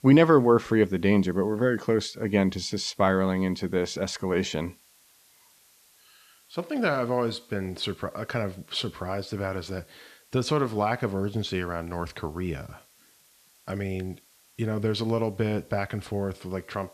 We never were free of the danger, but we're very close again to just spiraling into this escalation. Something that I've always been surpri- kind of surprised about is that the sort of lack of urgency around North Korea. I mean, you know, there's a little bit back and forth, like Trump